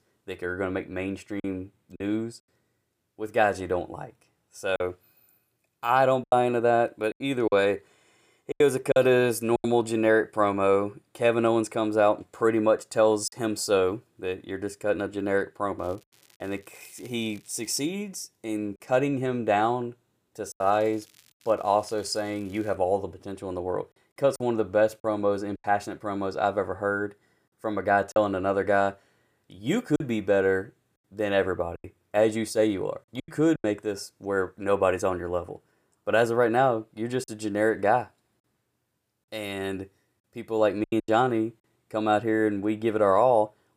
that you're going to make mainstream news with guys you don't like so i don't buy into that but either way he goes to cut his normal generic promo kevin owens comes out and pretty much tells him so that you're just cutting a generic promo and he succeeds in cutting him down to size, but also saying, You have all the potential in the world. Cuts one of the best promos, impassioned promos I've ever heard from a guy telling another guy, You could be better than everybody, as you say you are. You could make this where nobody's on your level. But as of right now, you're just a generic guy. And people like me and Johnny come out here and we give it our all.